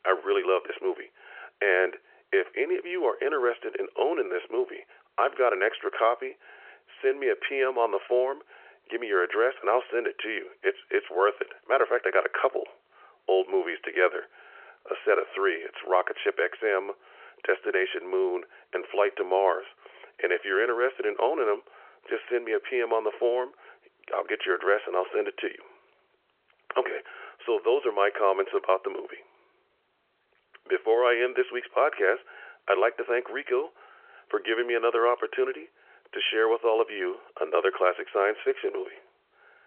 I really love this movie. And if any of you are interested in owning this movie, I've got an extra copy. Send me a PM on the form. Give me your address and I'll send it to you. It's, it's worth it. Matter of fact, I got a couple old movies together, a set of three. It's Rocketship XM, Destination Moon and Flight to Mars. And if you're interested in owning them, just send me a PM on the form. I'll get your address and I'll send it to you. OK, so those are my comments about the movie. Before I end this week's podcast, I'd like to thank Rico for giving me another opportunity to share with all of you another classic science fiction movie.